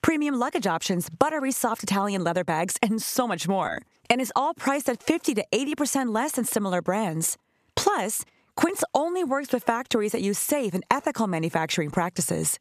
premium luggage options, buttery soft Italian leather bags, and so much more. And is all priced at 50 to 80% less than similar brands. Plus, quince only works with factories that use safe and ethical manufacturing practices